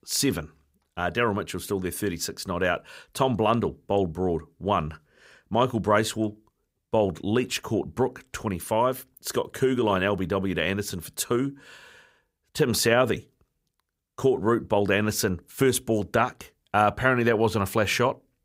seven. Uh Daryl Mitchell still there, thirty-six, not out. Tom Blundell, bold broad, one. Michael Bracewell, bold leach, caught Brook, 25. Scott Kugeline, LBW to Anderson for two. Tim Southey, Caught root, bold Anderson, first ball duck. Uh, apparently, that wasn't a flash shot